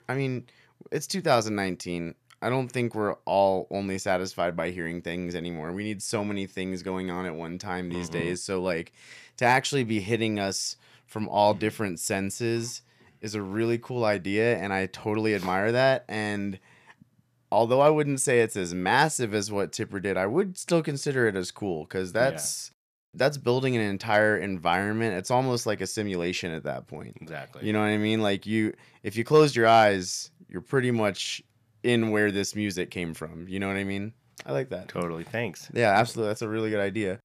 I mean, it's 2019. I don't think we're all only satisfied by hearing things anymore. We need so many things going on at one time these mm-hmm. days so like to actually be hitting us from all different senses is a really cool idea and I totally admire that and Although I wouldn't say it's as massive as what Tipper did, I would still consider it as cool cuz that's yeah. that's building an entire environment. It's almost like a simulation at that point. Exactly. You know what I mean? Like you if you closed your eyes, you're pretty much in where this music came from. You know what I mean? I like that. Totally. Thanks. Yeah, absolutely. That's a really good idea.